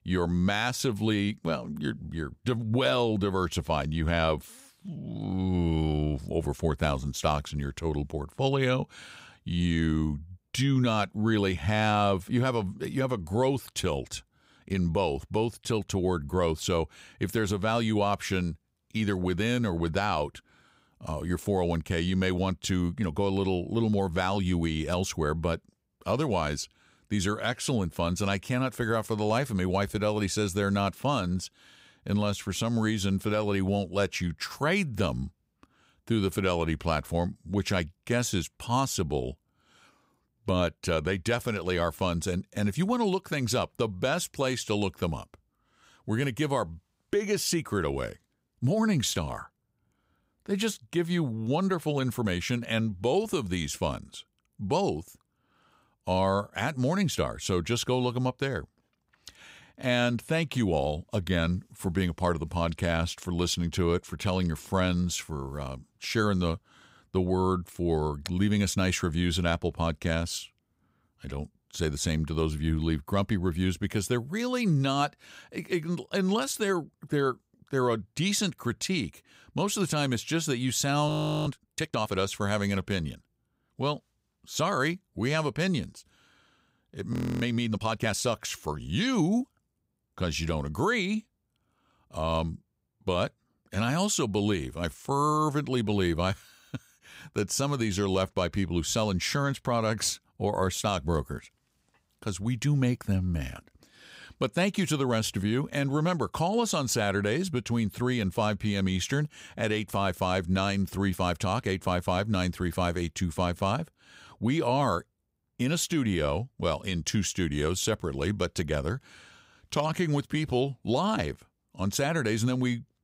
You're massively, well, you're, you're well diversified. You have over 4000 stocks in your total portfolio. You do not really have you have a you have a growth tilt in both. Both tilt toward growth. So if there's a value option either within or without uh, your 401k. You may want to, you know, go a little, little more valuey elsewhere. But otherwise, these are excellent funds. And I cannot figure out for the life of me why Fidelity says they're not funds, unless for some reason Fidelity won't let you trade them through the Fidelity platform, which I guess is possible. But uh, they definitely are funds. And and if you want to look things up, the best place to look them up, we're going to give our biggest secret away: Morningstar. They just give you wonderful information, and both of these funds, both, are at Morningstar. So just go look them up there. And thank you all again for being a part of the podcast, for listening to it, for telling your friends, for uh, sharing the, the, word, for leaving us nice reviews at Apple Podcasts. I don't say the same to those of you who leave grumpy reviews because they're really not, unless they're they're. They're a decent critique. Most of the time, it's just that you sound ticked off at us for having an opinion. Well, sorry, we have opinions. It may mean the podcast sucks for you because you don't agree. Um, but, and I also believe, I fervently believe I, that some of these are left by people who sell insurance products or are stockbrokers because we do make them mad. But thank you to the rest of you. And remember, call us on Saturdays between 3 and 5 p.m. Eastern at 855 935 Talk, 855 935 8255. We are in a studio, well, in two studios separately, but together, talking with people live on Saturdays. And then we